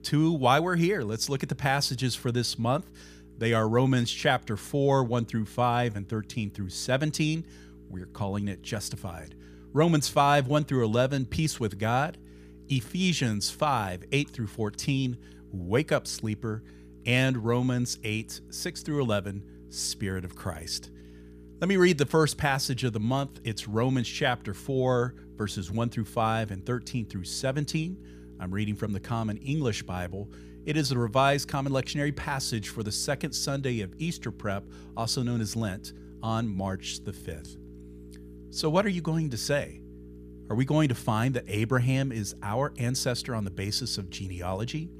to why we're here. Let's look at the passages for this month. They are Romans chapter four, one through five and thirteen through seventeen. We're calling it justified. Romans five one through eleven, peace with God. Ephesians five eight through fourteen, wake up sleeper. And Romans eight six through eleven, spirit of Christ. Let me read the first passage of the month. It's Romans chapter 4, verses 1 through 5 and 13 through 17. I'm reading from the Common English Bible. It is a revised common lectionary passage for the second Sunday of Easter prep, also known as Lent, on March the 5th. So, what are you going to say? Are we going to find that Abraham is our ancestor on the basis of genealogy?